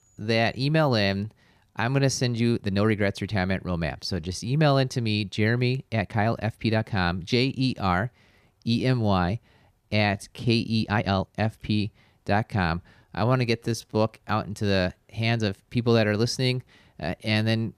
that email in, I'm gonna send you the No Regrets Retirement Roadmap. So just email in to me, Jeremy at kylefp.com. J E R E M Y at k e i l f p dot I want to get this book out into the hands of people that are listening. Uh, and then,